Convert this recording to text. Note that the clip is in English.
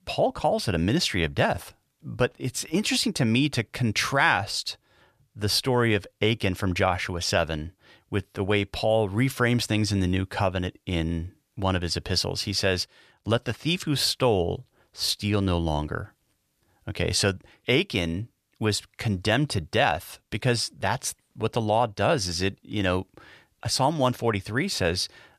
paul calls it a ministry of death but it's interesting to me to contrast the story of achan from joshua 7 with the way paul reframes things in the new covenant in one of his epistles he says let the thief who stole steal no longer okay so achan was condemned to death because that's what the law does is it you know psalm one forty three says